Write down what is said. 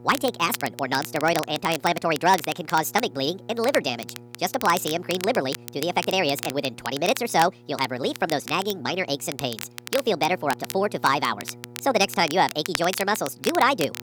why take aspirin or non-steroidal anti-inflammatory drugs that can cause stomach bleeding and liver damage just apply cm cream liberally the affected areas, and within 20 minutes or so, you'll have relief from those nagging, minor aches and pains. You'll feel better for up to four to five hours. So, the next time you have achy joints or muscles, do what I do